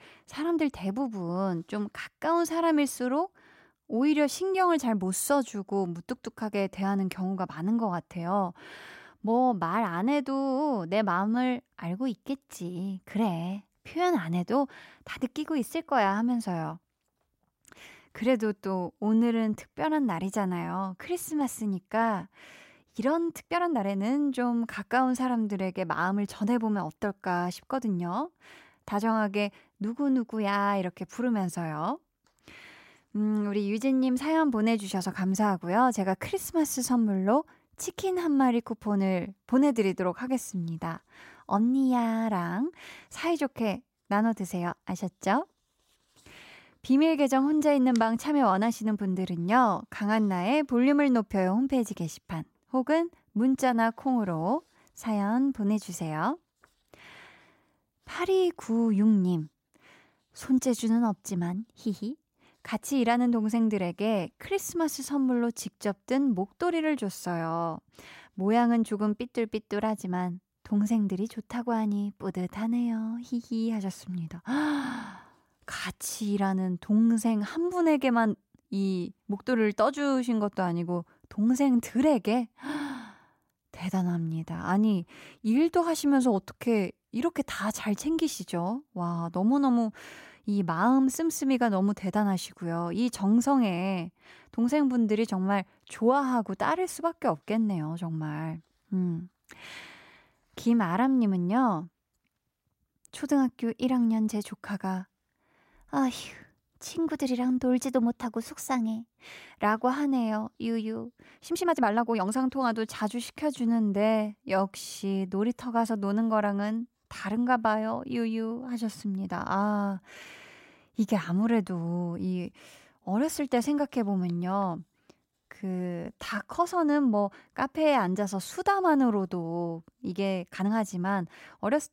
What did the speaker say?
사람들 대부분 좀 가까운 사람일수록 오히려 신경을 잘못 써주고 무뚝뚝하게 대하는 경우가 많은 것 같아요. 뭐말안 해도 내 마음을 알고 있겠지. 그래. 표현 안 해도 다 느끼고 있을 거야 하면서요. 그래도 또 오늘은 특별한 날이잖아요. 크리스마스니까 이런 특별한 날에는 좀 가까운 사람들에게 마음을 전해 보면 어떨까 싶거든요. 다정하게 누구누구야 이렇게 부르면서요. 음, 우리 유진 님 사연 보내 주셔서 감사하고요. 제가 크리스마스 선물로 치킨 한 마리 쿠폰을 보내 드리도록 하겠습니다. 언니야랑 사이좋게 나눠 드세요. 아셨죠? 비밀 계정 혼자 있는 방 참여 원하시는 분들은요, 강한나의 볼륨을 높여요 홈페이지 게시판, 혹은 문자나 콩으로 사연 보내주세요. 8296님, 손재주는 없지만, 히히. 같이 일하는 동생들에게 크리스마스 선물로 직접 뜬 목도리를 줬어요. 모양은 조금 삐뚤삐뚤하지만, 동생들이 좋다고 하니 뿌듯하네요, 히히. 하셨습니다. 같이 일하는 동생 한 분에게만 이 목도리를 떠주신 것도 아니고 동생들에게 대단합니다. 아니 일도 하시면서 어떻게 이렇게 다잘 챙기시죠? 와 너무 너무 이 마음 씀씀이가 너무 대단하시고요. 이 정성에 동생분들이 정말 좋아하고 따를 수밖에 없겠네요. 정말. 음. 김아람님은요 초등학교 1학년 제 조카가 아휴, 친구들이랑 놀지도 못하고 속상해. 라고 하네요, 유유. 심심하지 말라고 영상통화도 자주 시켜주는데, 역시 놀이터 가서 노는 거랑은 다른가 봐요, 유유. 하셨습니다. 아, 이게 아무래도, 이, 어렸을 때 생각해보면요. 그, 다 커서는 뭐, 카페에 앉아서 수다만으로도 이게 가능하지만, 어렸을